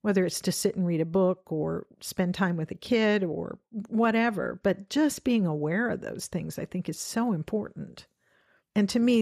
whether it's to sit and read a book or spend time with a kid or whatever but just being aware of those things i think is so important and to me